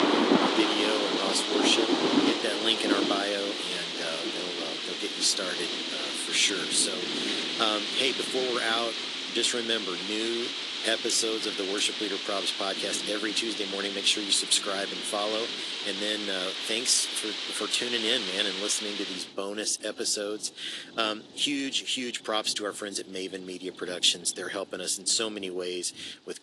uh, video and Ross Worship, hit that link in our bio, and uh, they'll uh, they'll get you started uh, for sure. So, um, hey, before we're out, just remember new. Episodes of the Worship Leader Props podcast every Tuesday morning. Make sure you subscribe and follow. And then uh, thanks for, for tuning in, man, and listening to these bonus episodes. Um, huge, huge props to our friends at Maven Media Productions. They're helping us in so many ways with